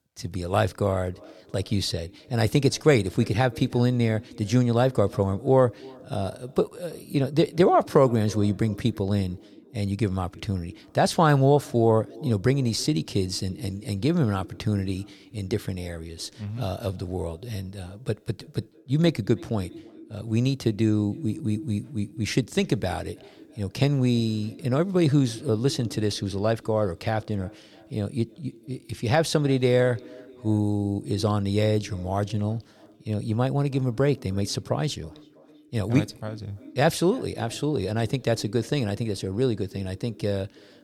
to be a lifeguard like you said and i think it's great if we could have people in there the junior lifeguard program or uh, but uh, you know there there are programs where you bring people in and you give them opportunity that's why i'm all for you know bringing these city kids and and, and giving them an opportunity in different areas mm-hmm. uh, of the world and uh, but but but you make a good point uh, we need to do we, we we we we should think about it you know can we and everybody who's listened to this who's a lifeguard or captain or you know, you, you, if you have somebody there who is on the edge or marginal, you know, you might want to give them a break. They might surprise you. You know, we it might surprise you. Absolutely, absolutely, and I think that's a good thing, and I think that's a really good thing. And I think, uh,